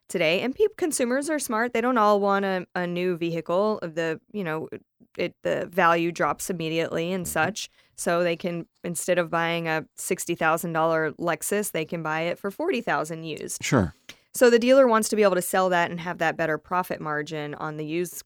today. And pe- consumers are smart; they don't all want a, a new vehicle. Of the you know, it the value drops immediately and such. So they can instead of buying a sixty thousand dollar Lexus, they can buy it for forty thousand used. Sure. So the dealer wants to be able to sell that and have that better profit margin on the used